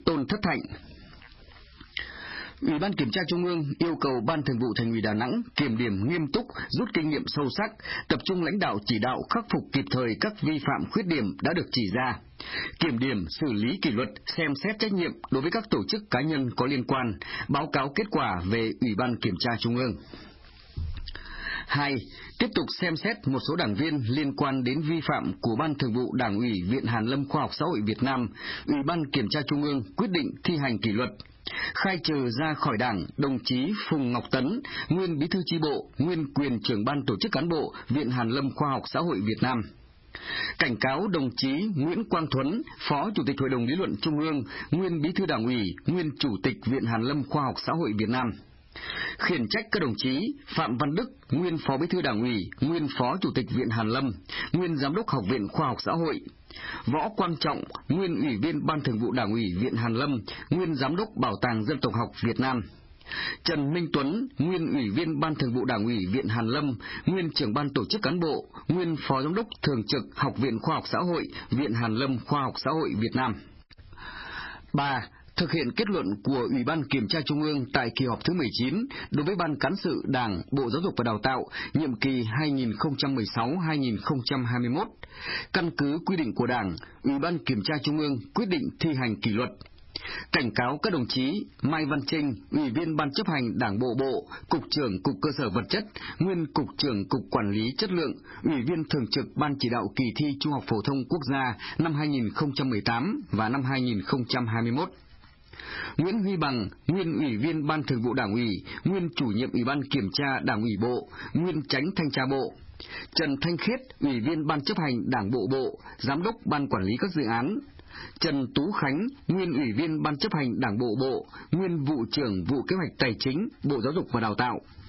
Tôn Thất Thạnh. Ủy ban kiểm tra Trung ương yêu cầu ban thường vụ thành ủy Đà Nẵng kiểm điểm nghiêm túc, rút kinh nghiệm sâu sắc, tập trung lãnh đạo chỉ đạo khắc phục kịp thời các vi phạm khuyết điểm đã được chỉ ra. Kiểm điểm, xử lý kỷ luật, xem xét trách nhiệm đối với các tổ chức cá nhân có liên quan, báo cáo kết quả về Ủy ban kiểm tra Trung ương. 2. Tiếp tục xem xét một số đảng viên liên quan đến vi phạm của ban thường vụ Đảng ủy Viện Hàn lâm Khoa học Xã hội Việt Nam, Ủy ban kiểm tra Trung ương quyết định thi hành kỷ luật khai trừ ra khỏi đảng đồng chí phùng ngọc tấn nguyên bí thư tri bộ nguyên quyền trưởng ban tổ chức cán bộ viện hàn lâm khoa học xã hội việt nam cảnh cáo đồng chí nguyễn quang thuấn phó chủ tịch hội đồng lý luận trung ương nguyên bí thư đảng ủy nguyên chủ tịch viện hàn lâm khoa học xã hội việt nam khiển trách các đồng chí phạm văn đức nguyên phó bí thư đảng ủy nguyên phó chủ tịch viện hàn lâm nguyên giám đốc học viện khoa học xã hội võ quang trọng nguyên ủy viên ban thường vụ đảng ủy viện hàn lâm nguyên giám đốc bảo tàng dân tộc học việt nam trần minh tuấn nguyên ủy viên ban thường vụ đảng ủy viện hàn lâm nguyên trưởng ban tổ chức cán bộ nguyên phó giám đốc thường trực học viện khoa học xã hội viện hàn lâm khoa học xã hội việt nam ba thực hiện kết luận của ủy ban kiểm tra trung ương tại kỳ họp thứ 19 đối với ban cán sự đảng bộ giáo dục và đào tạo nhiệm kỳ 2016-2021 căn cứ quy định của đảng Ủy ban Kiểm tra Trung ương quyết định thi hành kỷ luật. Cảnh cáo các đồng chí Mai Văn Trinh, Ủy viên Ban chấp hành Đảng Bộ Bộ, Cục trưởng Cục Cơ sở Vật chất, Nguyên Cục trưởng Cục Quản lý Chất lượng, Ủy viên Thường trực Ban chỉ đạo kỳ thi Trung học Phổ thông Quốc gia năm 2018 và năm 2021. Nguyễn Huy Bằng, Nguyên Ủy viên Ban thường vụ Đảng ủy, Nguyên chủ nhiệm Ủy ban Kiểm tra Đảng ủy Bộ, Nguyên tránh thanh tra Bộ. Trần Thanh Khiết, Ủy viên Ban chấp hành Đảng Bộ Bộ, Giám đốc ban quản lý các dự án Trần Tú Khánh, nguyên ủy viên ban chấp hành Đảng bộ bộ, nguyên vụ trưởng vụ kế hoạch tài chính, Bộ Giáo dục và Đào tạo.